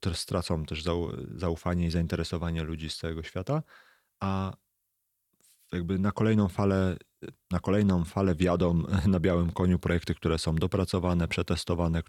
stracą też zaufanie i zainteresowanie ludzi z całego świata, a jakby na kolejną falę wjadą na białym koniu projekty, które są dopracowane, przetestowane,